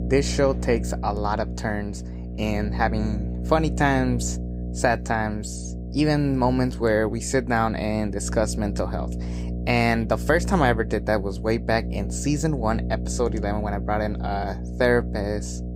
this show takes a lot of turns in having funny times. Sad times, even moments where we sit down and discuss mental health. And the first time I ever did that was way back in season one, episode 11, when I brought in a therapist